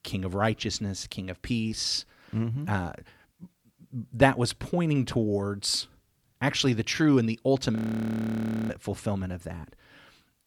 king of righteousness, king of peace, mm-hmm. uh, that was pointing towards. Actually the true and the ultimate fulfillment of that.